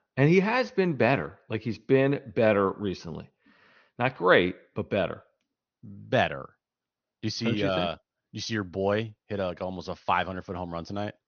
And he has been better. Like he's been better recently. Not great, but better. Better. You see, you, uh, you see, your boy hit a, like almost a 500 foot home run tonight.